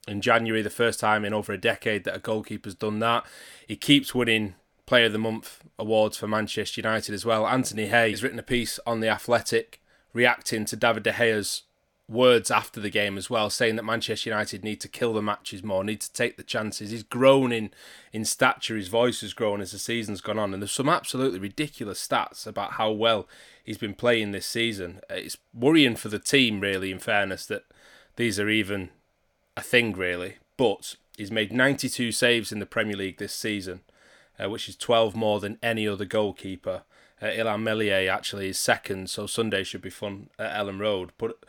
In January, the first time in over a decade that a goalkeeper's done that. He keeps winning player of the month awards for Manchester United as well. Anthony Hayes has written a piece on the Athletic reacting to David De Gea's words after the game as well, saying that Manchester United need to kill the matches more, need to take the chances. He's grown in in stature, his voice has grown as the season's gone on and there's some absolutely ridiculous stats about how well he's been playing this season. It's worrying for the team really in fairness that these are even a thing really. But he's made 92 saves in the Premier League this season. Uh, which is 12 more than any other goalkeeper. Ilan uh, Mellier actually is second, so Sunday should be fun at Ellen Road. But